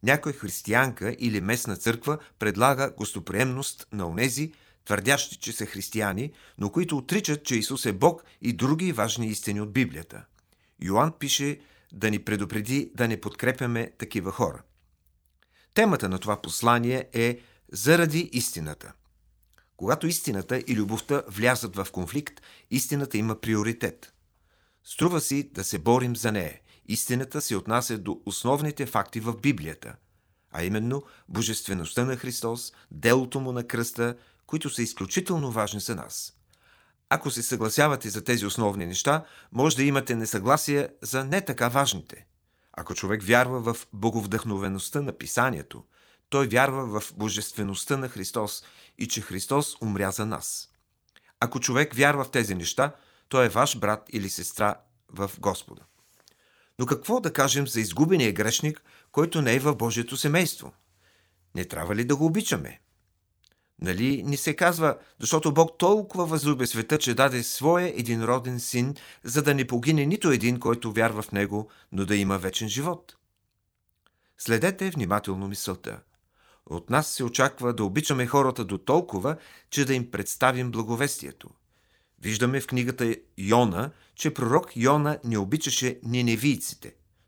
някой християнка или местна църква предлага гостоприемност на унези, твърдящи, че са християни, но които отричат, че Исус е Бог и други важни истини от Библията. Йоанн пише да ни предупреди да не подкрепяме такива хора. Темата на това послание е Заради истината. Когато истината и любовта влязат в конфликт, истината има приоритет. Струва си да се борим за нея. Истината се отнася до основните факти в Библията, а именно божествеността на Христос, делото му на кръста, които са изключително важни за нас. Ако се съгласявате за тези основни неща, може да имате несъгласие за не така важните. Ако човек вярва в боговдъхновеността на писанието, той вярва в божествеността на Христос и че Христос умря за нас. Ако човек вярва в тези неща, той е ваш брат или сестра в Господа. Но какво да кажем за изгубения грешник, който не е във Божието семейство? Не трябва ли да го обичаме? Нали ни се казва, защото Бог толкова възлюби света, че даде своя един роден син, за да не погине нито един, който вярва в него, но да има вечен живот. Следете внимателно мисълта. От нас се очаква да обичаме хората до толкова, че да им представим благовестието. Виждаме в книгата Йона, че пророк Йона не обичаше ниневийците,